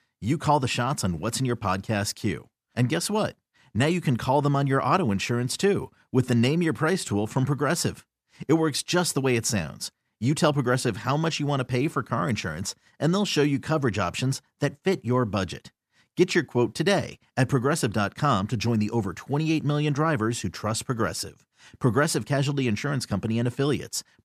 you call the shots on what's in your podcast queue. And guess what? Now you can call them on your auto insurance too with the Name Your Price tool from Progressive. It works just the way it sounds. You tell Progressive how much you want to pay for car insurance, and they'll show you coverage options that fit your budget. Get your quote today at progressive.com to join the over 28 million drivers who trust Progressive. Progressive Casualty Insurance Company and Affiliates.